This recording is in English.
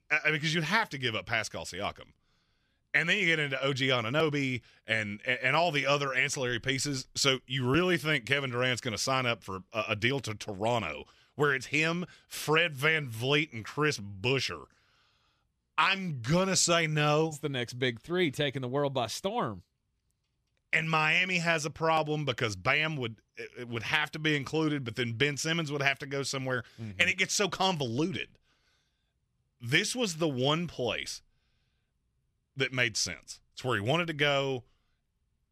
I mean, because you'd have to give up Pascal Siakam. And then you get into OG Ananobi and, and all the other ancillary pieces. So you really think Kevin Durant's going to sign up for a deal to Toronto where it's him, Fred Van Vleet, and Chris Busher? I'm going to say no. It's the next big three taking the world by storm and Miami has a problem because Bam would it would have to be included but then Ben Simmons would have to go somewhere mm-hmm. and it gets so convoluted this was the one place that made sense it's where he wanted to go